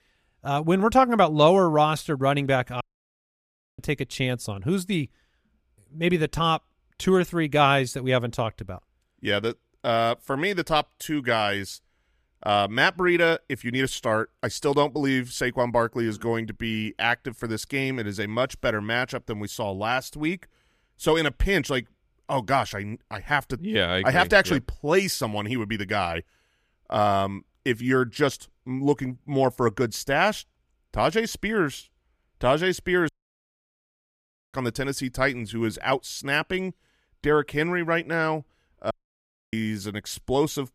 Uh, when we're talking about lower roster running back to take a chance on. Who's the maybe the top two or three guys that we haven't talked about? Yeah, the uh for me the top two guys uh Matt Breida. if you need a start, I still don't believe Saquon Barkley is going to be active for this game. It is a much better matchup than we saw last week. So in a pinch like Oh gosh i, I have to yeah, I, I have to actually yep. play someone he would be the guy um if you're just looking more for a good stash tajay spears tajay spears on the tennessee titans who is out snapping derek henry right now um he's an explosive